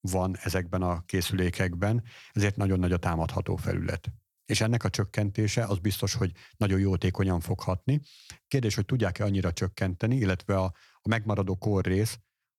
van ezekben a készülékekben, ezért nagyon nagy a támadható felület és ennek a csökkentése az biztos, hogy nagyon jótékonyan fog hatni. Kérdés, hogy tudják-e annyira csökkenteni, illetve a, a, megmaradó korrész